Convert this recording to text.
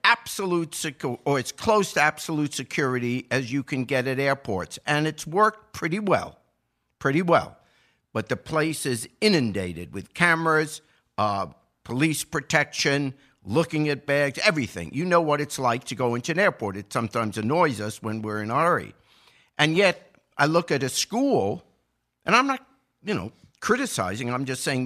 absolute, secu- or it's close to absolute security as you can get at airports. And it's worked pretty well, pretty well. But the place is inundated with cameras, uh, police protection. Looking at bags, everything. You know what it's like to go into an airport. It sometimes annoys us when we're in hurry, and yet I look at a school, and I'm not, you know, criticizing. I'm just saying